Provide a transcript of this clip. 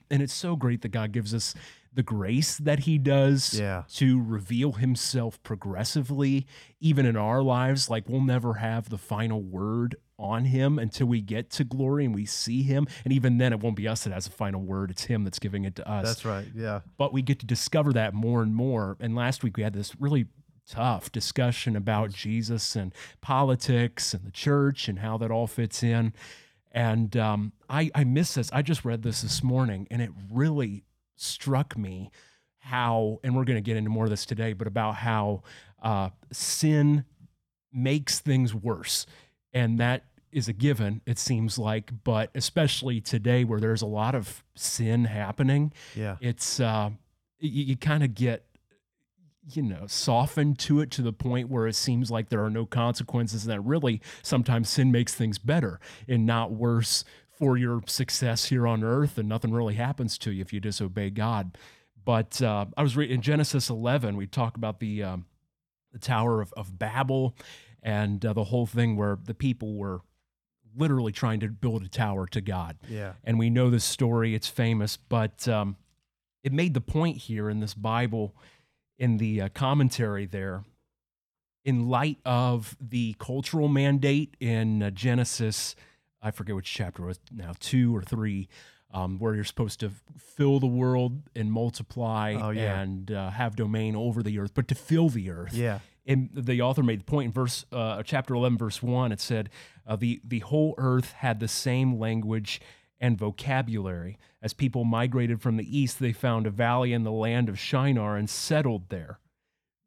and it's so great that God gives us the grace that he does yeah. to reveal himself progressively even in our lives like we'll never have the final word on him until we get to glory and we see him and even then it won't be us that has the final word it's him that's giving it to us That's right yeah but we get to discover that more and more and last week we had this really tough discussion about jesus and politics and the church and how that all fits in and um, I, I miss this i just read this this morning and it really struck me how and we're going to get into more of this today but about how uh, sin makes things worse and that is a given it seems like but especially today where there's a lot of sin happening yeah it's uh, you, you kind of get you know, soften to it to the point where it seems like there are no consequences, and that really sometimes sin makes things better and not worse for your success here on earth, and nothing really happens to you if you disobey God. But uh, I was reading in Genesis 11, we talk about the uh, the Tower of, of Babel and uh, the whole thing where the people were literally trying to build a tower to God. Yeah. And we know this story, it's famous, but um, it made the point here in this Bible in the uh, commentary there in light of the cultural mandate in uh, genesis i forget which chapter it was now 2 or 3 um, where you're supposed to fill the world and multiply oh, yeah. and uh, have domain over the earth but to fill the earth yeah and the author made the point in verse uh, chapter 11 verse 1 it said uh, the the whole earth had the same language and vocabulary. As people migrated from the east, they found a valley in the land of Shinar and settled there.